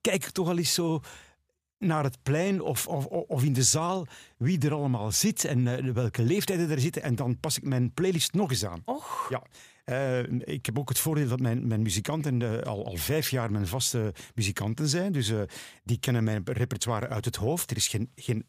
Kijk toch al eens zo naar het plein of, of, of in de zaal wie er allemaal zit en uh, welke leeftijden er zitten. En dan pas ik mijn playlist nog eens aan. Och. Ja. Uh, ik heb ook het voordeel dat mijn, mijn muzikanten, uh, al, al vijf jaar mijn vaste muzikanten zijn. Dus uh, die kennen mijn repertoire uit het hoofd. Er is geen, geen,